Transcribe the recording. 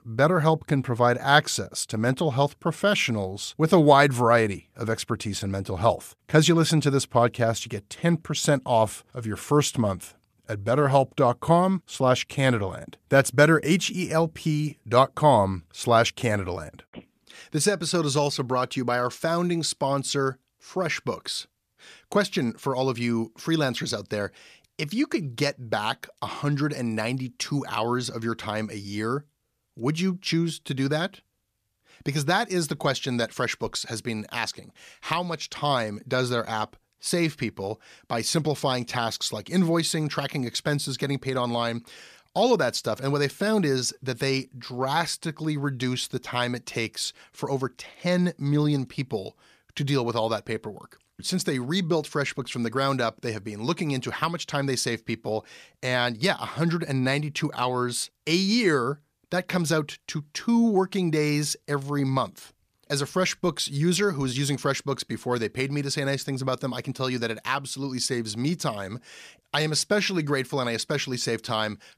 betterhelp can provide access to mental health professionals with a wide variety of expertise in mental health cuz you listen to this podcast you get 10% off of your first month at betterhelp.com/canadaland that's betterhelp.com/canadaland this episode is also brought to you by our founding sponsor, FreshBooks. Question for all of you freelancers out there If you could get back 192 hours of your time a year, would you choose to do that? Because that is the question that FreshBooks has been asking. How much time does their app save people by simplifying tasks like invoicing, tracking expenses, getting paid online? all of that stuff and what they found is that they drastically reduced the time it takes for over 10 million people to deal with all that paperwork since they rebuilt freshbooks from the ground up they have been looking into how much time they save people and yeah 192 hours a year that comes out to 2 working days every month as a FreshBooks user who was using FreshBooks before they paid me to say nice things about them, I can tell you that it absolutely saves me time. I am especially grateful and I especially save time